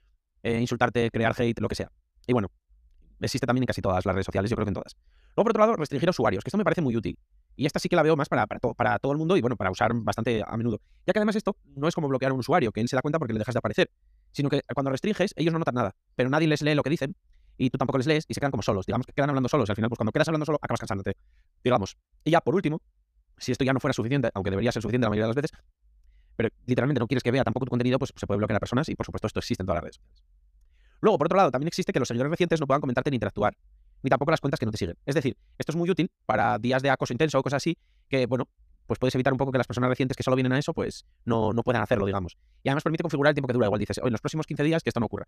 eh, insultarte, crear hate, lo que sea. Y bueno. Existe también en casi todas las redes sociales, yo creo que en todas. Luego, por otro lado, restringir a usuarios, que esto me parece muy útil. Y esta sí que la veo más para, para, to, para todo el mundo y bueno, para usar bastante a menudo. Ya que además esto no es como bloquear a un usuario, que él se da cuenta porque le dejas de aparecer. Sino que cuando restringes, ellos no notan nada. Pero nadie les lee lo que dicen y tú tampoco les lees y se quedan como solos. Digamos que quedan hablando solos y al final pues cuando quedas hablando solo acabas cansándote. Digamos, y ya por último, si esto ya no fuera suficiente, aunque debería ser suficiente la mayoría de las veces, pero literalmente no quieres que vea tampoco tu contenido, pues se puede bloquear a personas y por supuesto esto existe en todas las redes sociales. Luego, por otro lado, también existe que los seguidores recientes no puedan comentarte ni interactuar, ni tampoco las cuentas que no te siguen. Es decir, esto es muy útil para días de acoso intenso o cosas así, que bueno pues puedes evitar un poco que las personas recientes que solo vienen a eso, pues no no puedan hacerlo, digamos. Y además permite configurar el tiempo que dura, igual dices, o en los próximos 15 días que esto no ocurra.